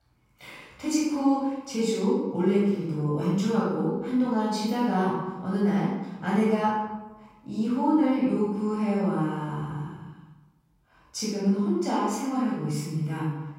퇴직 후 제주 올레길도 완주하고 한동안 쉬다가 어느 날 아내가 이혼을 요구해와. 지금은 혼자 생활하고 있습니다.